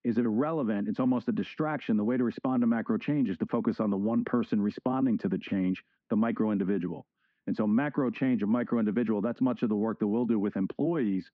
is irrelevant. It's almost a distraction. The way to respond to macro change is to focus on the one person responding to the change, the micro individual. And so, macro change a micro individual. That's much of the work that we'll do with employees,